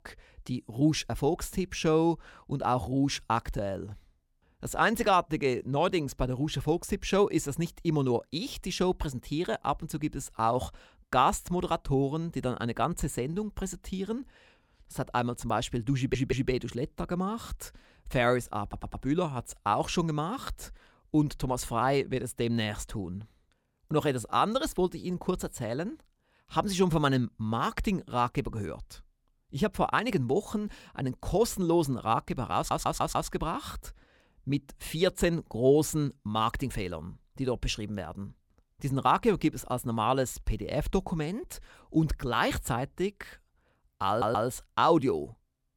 die Rouge Erfolgstipp Show und auch Rouge Aktuell. Das einzigartige Neudings bei der Rouge Erfolgstipp Show ist, dass nicht immer nur ich die Show präsentiere, ab und zu gibt es auch Gastmoderatoren, die dann eine ganze Sendung präsentieren. Das hat einmal zum Beispiel Dusche B. Duschletta gemacht, Ferris A. Bühler hat es auch schon gemacht und Thomas Frey wird es demnächst tun. Und noch etwas anderes wollte ich Ihnen kurz erzählen. Haben Sie schon von meinem Marketing-Ratgeber gehört? Ich habe vor einigen Wochen einen kostenlosen Ratgeber herausgebracht mit 14 großen Marketingfehlern, die dort beschrieben werden. Diesen Ratgeber gibt es als normales PDF-Dokument und gleichzeitig als Audio,